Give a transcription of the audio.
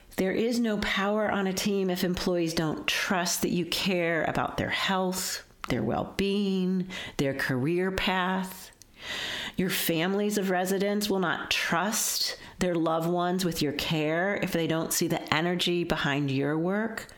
There is no power on a team if employees don't trust that you care about their health, their well being, their career path. Your families of residents will not trust. Their loved ones with your care if they don't see the energy behind your work.